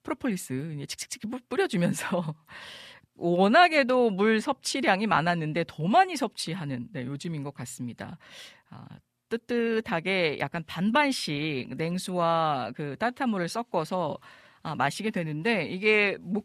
프로폴리스, 칙칙칙히 뿌려주면서, 워낙에도 물 섭취량이 많았는데 더 많이 섭취하는 네, 요즘인 것 같습니다. 아, 뜨뜻하게 약간 반반씩 냉수와 그 따뜻한 물을 섞어서, 아 마시게 되는데 이게